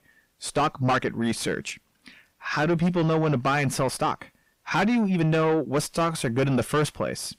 stock market research. How do people know when to buy and sell stock? How do you even know what stocks are good in the first place?